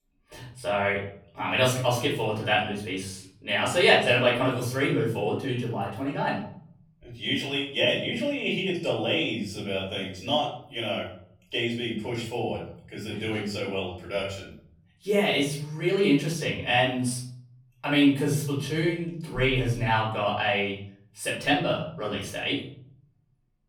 So I mean, I'll I'll skip forward to that news piece now. So yeah, Xenoblade Chronicles three move forward to July twenty nine. Usually, yeah. Usually, you hear delays about things, not you know, games being pushed forward because they're doing so well in production. Yeah, it's really interesting and. I mean, because Splatoon 3 has now got a September release date.